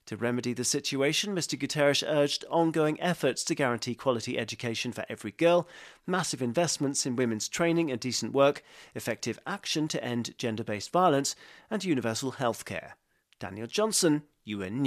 To remedy the situation, Mr. Guterres urged ongoing efforts to guarantee quality education for every girl, massive investments in women's training and decent work, effective action to end gender based violence, and universal health care. Daniel Johnson, UN